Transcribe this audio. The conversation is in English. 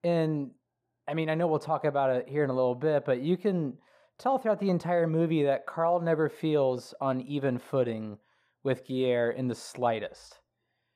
And I mean, I know we'll talk about it here in a little bit, but you can tell throughout the entire movie that Carl never feels on even footing with Guerre in the slightest.